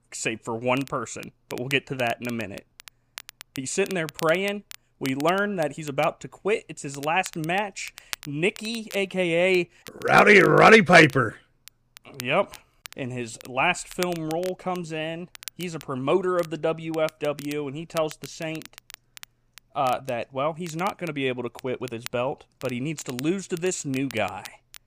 except for one person but we'll get to that in a minute he's sitting there praying we learn that he's about to quit it's his last match nicky aka. rowdy roddy piper. Yep. And his last film role comes in. He's a promoter of the WFW and he tells the Saint uh, that, well, he's not gonna be able to quit with his belt, but he needs to lose to this new guy.